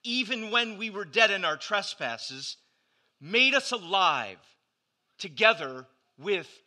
even when we were dead in our trespasses, made us alive together with